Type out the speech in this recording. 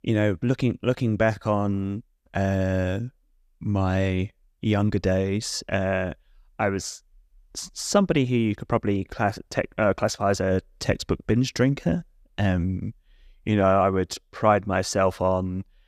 you know, looking looking back on. Uh... My younger days, uh, I was somebody who you could probably class, te- uh, classify as a textbook binge drinker. Um, you know, I would pride myself on,